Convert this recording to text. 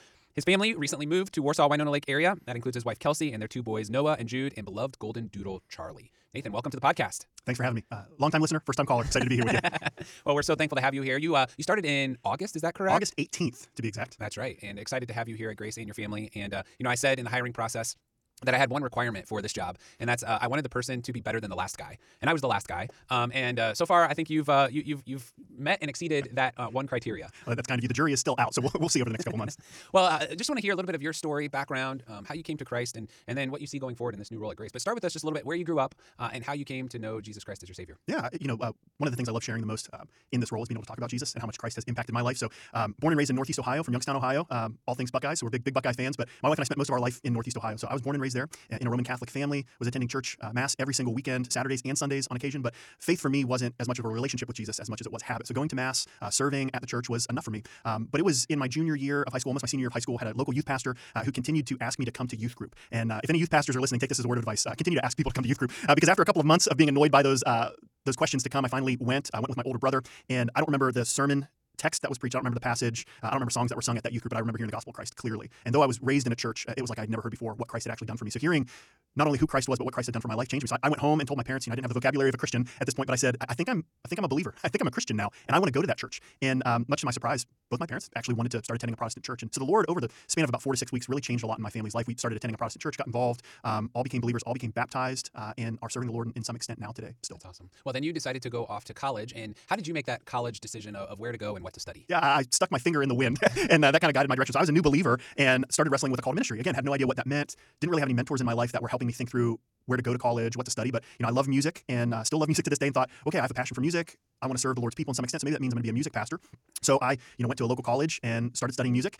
his family recently moved to warsaw winona lake area that includes his wife kelsey and their two boys noah and jude and beloved golden doodle charlie nathan welcome to the podcast Thanks for having me. Uh, Long time listener, first time caller. Excited to be here with you. well, we're so thankful to have you here. You, uh, you started in August, is that correct? August 18th, to be exact. That's right. And excited to have you here at Grace and your family. And, uh, you know, I said in the hiring process that I had one requirement for this job, and that's uh, I wanted the person to be better than the last guy. And I was the last guy. Um, and uh, so far, I think you've uh, you, you've you've met and exceeded that uh, one criteria. Well, that's kind of you. The jury is still out, so we'll, we'll see over the next couple months. well, I uh, just want to hear a little bit of your story, background, um, how you came to Christ, and and then what you see going forward in this new role at Grace. But start with us just a little bit where you grew up uh, and how you came to know Jesus Christ as your Savior. Yeah, you know. Uh, one of the things I love sharing the most uh, in this role is being able to talk about Jesus and how much Christ has impacted my life. So, um, born and raised in Northeast Ohio, from Youngstown, Ohio, um, all things Buckeyes. So we're big, big Buckeye fans. But my wife and I spent most of our life in Northeast Ohio. So I was born and raised there, in a Roman Catholic family. Was attending church uh, mass every single weekend, Saturdays and Sundays on occasion, but faith for me wasn't as much of a relationship with jesus as much as it was habit so going to mass uh, serving at the church was enough for me um, but it was in my junior year of high school almost my senior year of high school had a local youth pastor uh, who continued to ask me to come to youth group and uh, if any youth pastors are listening take this as a word of advice uh, continue to ask people to come to youth group uh, because after a couple of months of being annoyed by those uh, those questions to come, I finally went. I went with my older brother, and I don't remember the sermon text that was preached. I don't remember the passage. Uh, I don't remember songs that were sung at that youth group. But I remember hearing the gospel of Christ clearly. And though I was raised in a church, uh, it was like I had never heard before what Christ had actually done for me. So hearing not only who Christ was, but what Christ had done for my life, changed me. So I, I went home and told my parents. You know, I didn't have the vocabulary of a Christian at this point, but I said, I, I think I'm. I think I'm a believer. I think I'm a Christian now, and I want to go to that church. And um, much to my surprise, both my parents actually wanted to start attending a Protestant church, and so the Lord, over the span of about four to six weeks, really changed a lot in my family's life. We started attending a Protestant church, got involved, um, all became believers, all became baptized, uh, and are serving the Lord in, in some extent now today still. That's awesome. Well, then you decided to go off to college, and how did you make that college decision of, of where to go and what to study? Yeah, I, I stuck my finger in the wind, and uh, that kind of guided my direction. So I was a new Believer and started wrestling with a call to ministry. Again, had no idea what that meant. Didn't really have any mentors in my life that were helping me think through where to go to college, what to study. But you know, I love music and uh, still love music to this day. And thought, okay, I have a passion for music. I want to serve the Lord's people in some extent. So maybe that means I'm going to be a music pastor. So I, you know, went to a local college and started studying music.